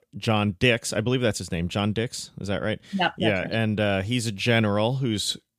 John Dix. I believe that's his name. John Dix, is that right? No, yeah. Right. And uh, he's a general who's